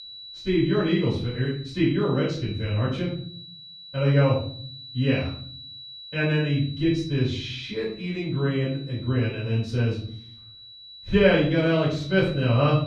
Steve, you're an Eagles fan. Steve, you're a Redskin fan, aren't you? and I go yeah and then he gets this shit eating grin a grin and then says yeah you got Alex Smith now huh